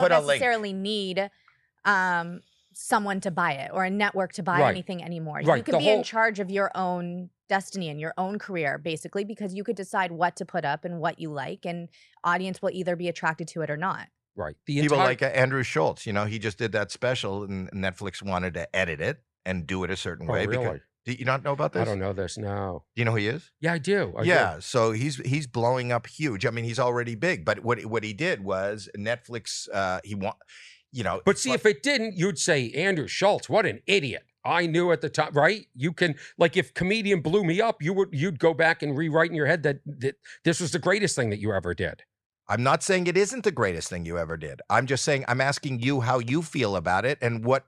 necessarily need um, someone to buy it or a network to buy right. anything anymore right. so you can the be whole... in charge of your own destiny and your own career basically because you could decide what to put up and what you like and audience will either be attracted to it or not right the entire... people like uh, andrew schultz you know he just did that special and netflix wanted to edit it and do it a certain oh, way really? because do you not know about this? I don't know this. No. Do you know who he is? Yeah, I do. I yeah. Do. So he's he's blowing up huge. I mean, he's already big. But what what he did was Netflix. uh, He want, you know. But see, left- if it didn't, you'd say Andrew Schultz, what an idiot! I knew at the time, right? You can like if comedian blew me up, you would you'd go back and rewrite in your head that, that this was the greatest thing that you ever did. I'm not saying it isn't the greatest thing you ever did. I'm just saying, I'm asking you how you feel about it and what